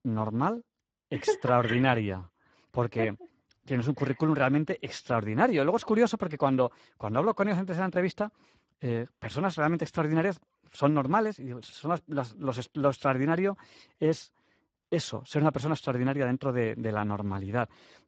normal, extraordinaria. Porque tienes un currículum realmente extraordinario. Luego es curioso porque cuando, cuando hablo con ellos antes de la entrevista, eh, personas realmente extraordinarias son normales. y son las, las, los, Lo extraordinario es eso: ser una persona extraordinaria dentro de, de la normalidad.